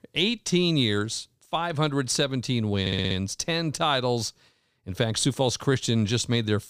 18 years, 517 wins, 10 titles. In fact, Sioux Falls Christian just made their